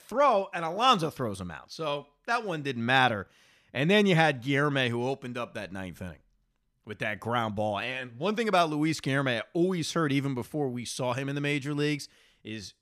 throw, and Alonzo throws him out. So that one didn't matter. And then you had Guillermo, who opened up that ninth inning with that ground ball. And one thing about Luis Guillermo, I always heard even before we saw him in the major leagues is